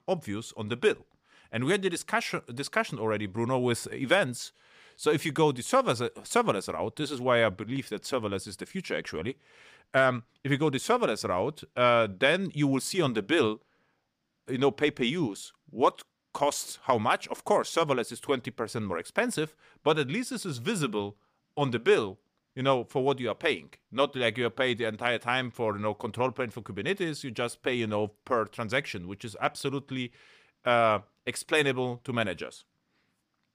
obvious on the bill. And we had the discussion discussion already, Bruno, with events. So if you go the serverless route, this is why I believe that serverless is the future. Actually, um, if you go the serverless route, uh, then you will see on the bill, you know, pay per use. What costs? How much? Of course, serverless is twenty percent more expensive, but at least this is visible on the bill. You know, for what you are paying. Not like you are paid the entire time for you know, control plane for Kubernetes. You just pay you know per transaction, which is absolutely uh, explainable to managers.